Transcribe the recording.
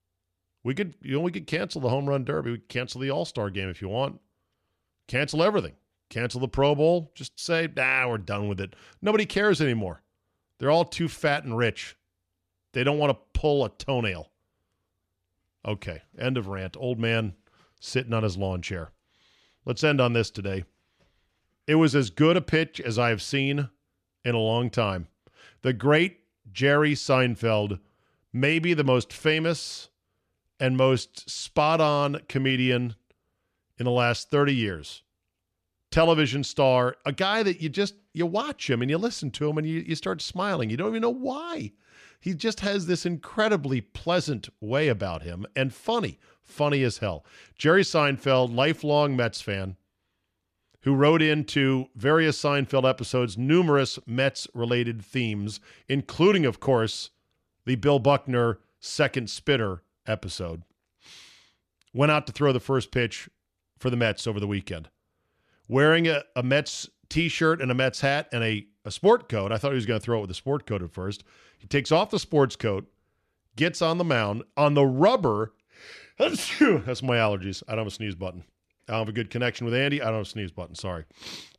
We could, you know, we could cancel the home run derby. We could cancel the All Star game if you want. Cancel everything. Cancel the Pro Bowl. Just say, nah, we're done with it. Nobody cares anymore. They're all too fat and rich. They don't want to pull a toenail. Okay, end of rant. Old man sitting on his lawn chair. Let's end on this today. It was as good a pitch as I have seen. In a long time. The great Jerry Seinfeld, maybe the most famous and most spot-on comedian in the last 30 years. Television star, a guy that you just you watch him and you listen to him and you, you start smiling. you don't even know why. He just has this incredibly pleasant way about him. And funny, funny as hell. Jerry Seinfeld, lifelong Mets fan. Who wrote into various Seinfeld episodes, numerous Mets related themes, including, of course, the Bill Buckner second spitter episode? Went out to throw the first pitch for the Mets over the weekend. Wearing a, a Mets t shirt and a Mets hat and a, a sport coat, I thought he was going to throw it with a sport coat at first. He takes off the sports coat, gets on the mound, on the rubber. That's my allergies. I don't have a sneeze button. I have a good connection with Andy. I don't have sneeze button. Sorry.